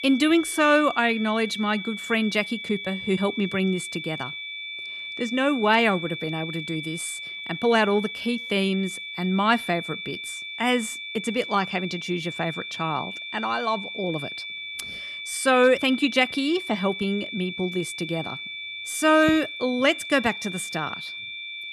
In doing so, I acknowledge my good friend Jackie Cooper, who helped me bring this together. There's no way I would have been able to do this and pull out all the key themes and my favourite bits, as it's a bit like having to choose your favourite child, and I love all of it. So, thank you, Jackie, for helping me pull this together. So, let's go back to the start.